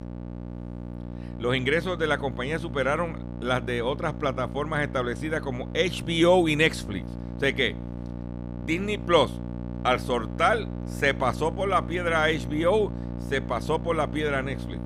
los ingresos de la compañía superaron las de otras plataformas establecidas como HBO y Netflix o sea que Disney Plus al sortar se pasó por la piedra a HBO se pasó por la piedra a Netflix